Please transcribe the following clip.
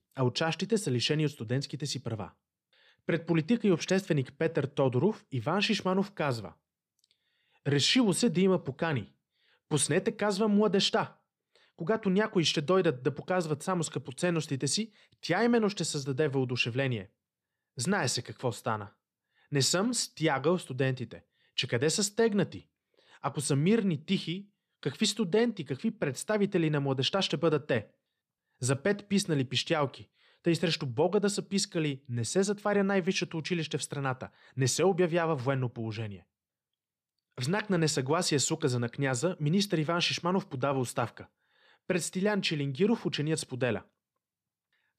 а учащите са лишени от студентските си права. Пред политика и общественик Петър Тодоров Иван Шишманов казва Решило се да има покани. Поснете, казва младеща. Когато някои ще дойдат да показват само скъпоценностите си, тя именно ще създаде въодушевление. Знае се какво стана. Не съм стягал студентите, че къде са стегнати? Ако са мирни, тихи, какви студенти, какви представители на младеща ще бъдат те? За пет писнали пищялки, и срещу Бога да са пискали, не се затваря най-висшето училище в страната, не се обявява военно положение. В знак на несъгласие с указа на княза, министър Иван Шишманов подава оставка. Пред Стилян Челингиров ученият споделя.